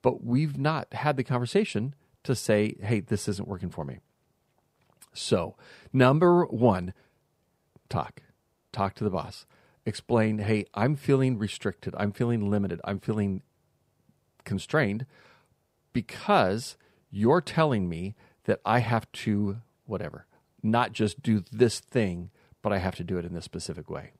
but we've not had the conversation to say, hey, this isn't working for me. So, number one, talk. Talk to the boss, explain, "Hey, I'm feeling restricted, I'm feeling limited, I'm feeling constrained, because you're telling me that I have to, whatever. not just do this thing, but I have to do it in this specific way."